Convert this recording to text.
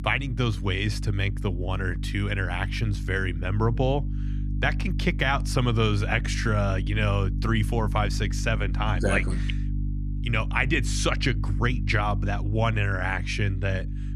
finding those ways to make the one or two interactions very memorable that can kick out some of those extra you know three four five six seven times exactly. like you know i did such a great job that one interaction that